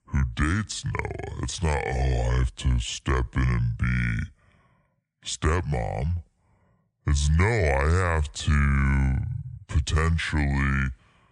who dates Noah. It's not, oh, I have to step in and be stepmom. It's no, I have to potentially